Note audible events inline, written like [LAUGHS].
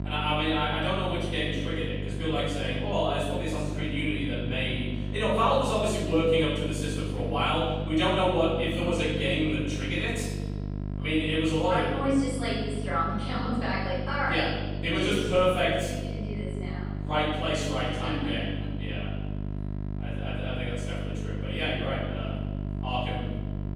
And I, I mean, I, I don't know which game triggered it because people like saying, "Oh, well, it's probably Assassin's Creed Unity that made." You know, Valve was obviously working up to the system for a while. We don't know what okay. if there was a game that triggered it. I mean, it was a lot Arkham of Arkham was just like the straw in the camel's back. Like, all right, yeah, it was just to... perfect. We need to do this now. Right place, right time [LAUGHS] game. Yeah, I th- I, th- I think that's definitely true. But yeah, you're right. Uh, Arkham